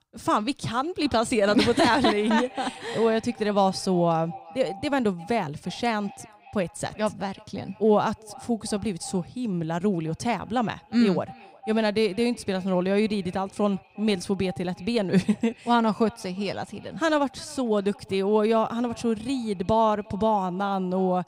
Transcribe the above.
fan vi kan bli placerade på tävling. och jag tyckte det var så, det, det var ändå välförtjänt på ett sätt. Ja, verkligen. Och att Fokus har blivit så himla rolig att tävla med i mm. år. Jag menar det, det har ju inte spelat någon roll. Jag har ju ridit allt från B till ett b nu. Och han har skött sig hela tiden. Han har varit så duktig och jag, han har varit så ridbar på banan och